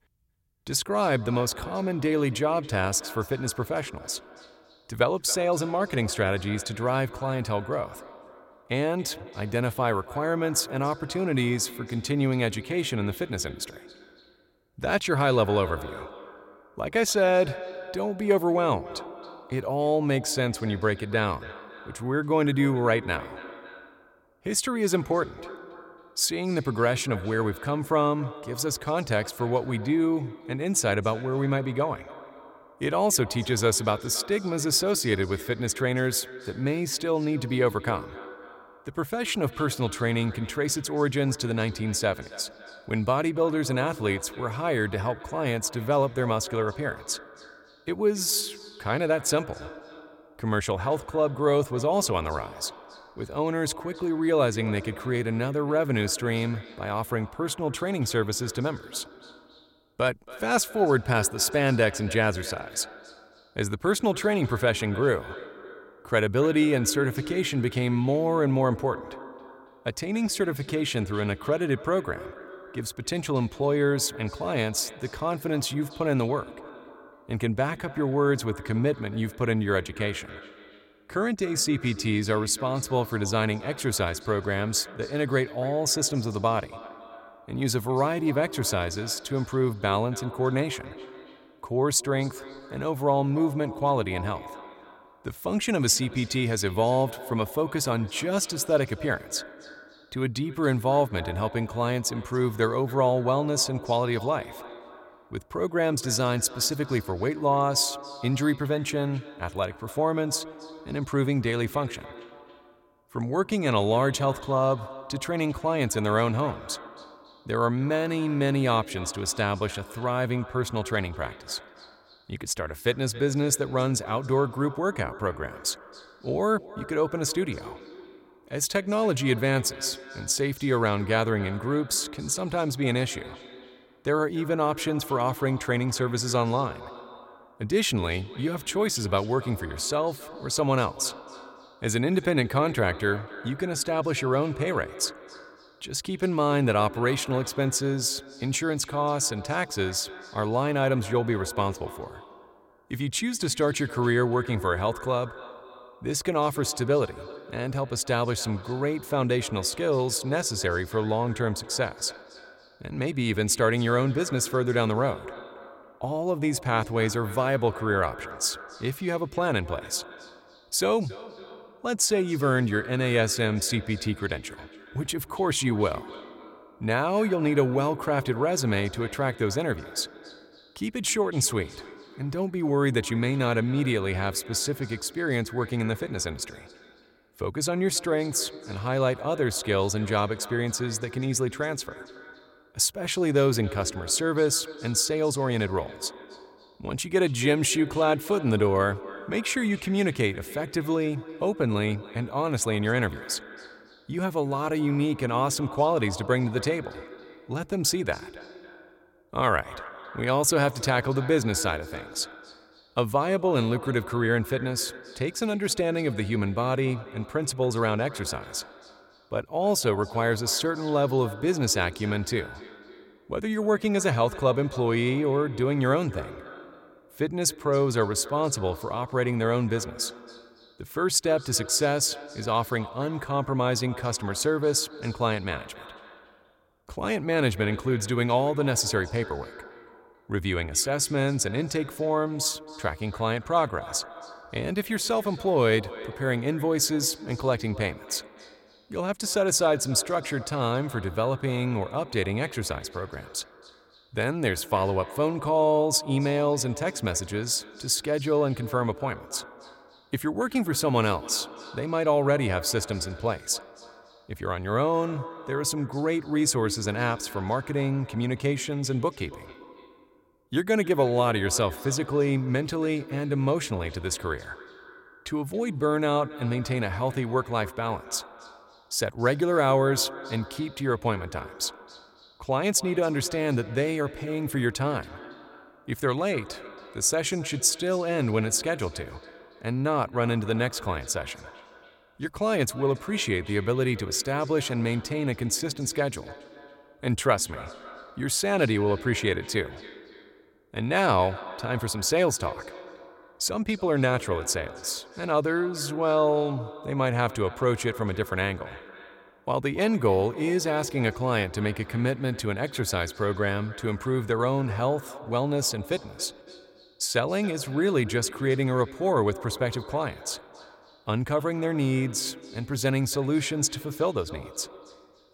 describe the most common daily job tasks for fitness professionals, develop sales and marketing strategies to drive clientele growth. And identify requirements and opportunities for continuing education in the fitness industry. That's your high level overview. Like I said, don't be overwhelmed. It all makes sense when you break it down, which we're going to do right now. History is important. Seeing the progression of where we've come from gives us context for what we do and insight about where we might be going. It also teaches us about the stigmas associated with fitness trainers that may still need to be overcome. The profession of personal training can trace its origins to the 1970s, when bodybuilders and athletes were hired to help clients develop their muscular appearance. It was "kinda that simple." Commercial health club growth was also on the rise, with owners quickly realizing they could create another revenue stream by offering personal training services to members. But fast forward past the spandex and jazzercise. As the personal training profession grew, Credibility and certification became more and more important. Attaining certification through an accredited program gives potential employers and clients the confidence you've put in the work and can back up your words with the commitment you've put into your education. Current ACPTs are responsible for designing exercise programs that integrate all systems of the body and use a variety of exercises to improve balance and coordination, core strength, and overall movement quality and health. The function of a CPT has evolved from a focus on just aesthetic appearance to a deeper involvement in helping clients improve their overall wellness and quality of life, with programs designed specifically for weight loss, injury prevention, athletic performance, and improving daily function. From working in a large health club to training clients in their own homes, there are many, many options to establish a thriving personal training practice. You could start a fitness business that runs outdoor group workout programs. Or you could open a studio. As technology advances and safety around gathering in groups can sometimes be an issue, there are even options for offering training services online. Additionally, you have choices about working for yourself or someone else. As an independent contractor, you can establish your own pay rates. Just keep in mind that operational expenses, insurance costs, and taxes. Are line items you'll be responsible for. If you choose to start your career working for a health club, this can offer stability and help establish some great foundational skills necessary for long term success, and maybe even starting your own business further down the road. All of these pathways are viable career options if you have a plan in place. So, let's say you've earned your NASM CPT credential, which of course you will. Now you'll need a well crafted resume to attract those interviews. Keep it short and sweet, and don't be worried that you may not immediately have specific experience working in the fitness industry. Focus on your strengths and highlight other skills and job experiences that can easily transfer, especially those in customer service and sales oriented roles. Once you get a gym shoe clad foot in the door, make sure you communicate effectively, openly, and honestly in your interviews. You have a lot of unique and awesome qualities to bring to the table. Let them see that. All right. We also have to tackle the business side of things. A viable and lucrative career in fitness takes an understanding of the human body and principles around exercise, but also requires a certain level of business acumen, too. Whether you're working as a health club employee or doing your own thing, fitness pros are responsible for operating their own business. The first step to success is offering uncompromising customer service and client management. Client management includes doing all the necessary paperwork. Reviewing assessments and intake forms, tracking client progress, and if you're self employed, preparing invoices and collecting payments. You'll have to set aside some structured time for developing or updating exercise programs. Then there's follow up phone calls, emails, and text messages to schedule and confirm appointments. If you're working for someone else, they might already have systems in place. If you're on your own, there are some great resources and apps for marketing, communications, and bookkeeping. You're going to give a lot of yourself physically, mentally, and emotionally to this career. To avoid burnout and maintain a healthy work life balance, set regular hours and keep to your appointment times. Clients need to understand that they are paying for your time. If they're late, the session should still end when it's scheduled to and not run into the next client session. Your clients will appreciate the ability to establish and maintain a consistent schedule. And trust me, your sanity will appreciate it too. And now, time for some sales talk. Some people are natural at sales, and others, well, they might have to approach it from a different angle. While the end goal is asking a client to make a commitment to an exercise program to improve their own health, wellness, and fitness, selling is really just creating a rapport with prospective clients, uncovering their needs, and presenting solutions to fulfill those needs.